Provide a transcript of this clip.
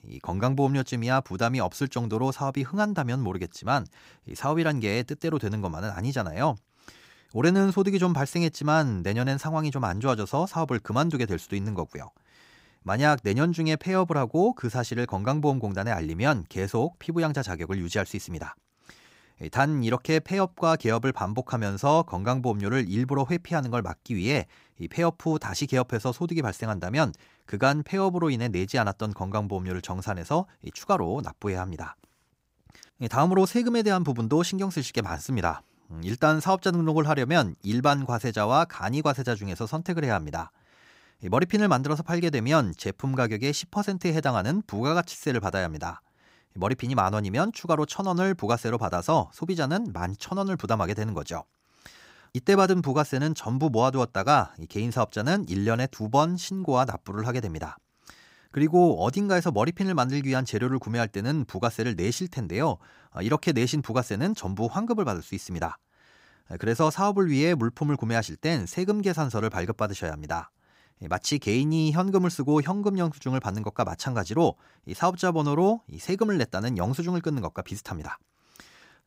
이 건강보험료쯤이야 부담이 없을 정도로 사업이 흥한다면 모르겠지만, 사업이란 게 뜻대로 되는 것만은 아니잖아요. 올해는 소득이 좀 발생했지만 내년엔 상황이 좀안 좋아져서 사업을 그만두게 될 수도 있는 거고요. 만약 내년 중에 폐업을 하고 그 사실을 건강보험공단에 알리면 계속 피부양자 자격을 유지할 수 있습니다. 단 이렇게 폐업과 개업을 반복하면서 건강보험료를 일부러 회피하는 걸 막기 위해 폐업 후 다시 개업해서 소득이 발생한다면 그간 폐업으로 인해 내지 않았던 건강보험료를 정산해서 추가로 납부해야 합니다. 다음으로 세금에 대한 부분도 신경 쓰실 게 많습니다. 일단, 사업자 등록을 하려면 일반 과세자와 간이 과세자 중에서 선택을 해야 합니다. 머리핀을 만들어서 팔게 되면 제품 가격의 10%에 해당하는 부가가치세를 받아야 합니다. 머리핀이 만 원이면 추가로 천 원을 부가세로 받아서 소비자는 만천 원을 부담하게 되는 거죠. 이때 받은 부가세는 전부 모아두었다가 개인 사업자는 일년에 두번 신고와 납부를 하게 됩니다. 그리고 어딘가에서 머리핀을 만들기 위한 재료를 구매할 때는 부가세를 내실 텐데요. 이렇게 내신 부가세는 전부 환급을 받을 수 있습니다. 그래서 사업을 위해 물품을 구매하실 땐 세금 계산서를 발급받으셔야 합니다. 마치 개인이 현금을 쓰고 현금 영수증을 받는 것과 마찬가지로 사업자 번호로 세금을 냈다는 영수증을 끊는 것과 비슷합니다.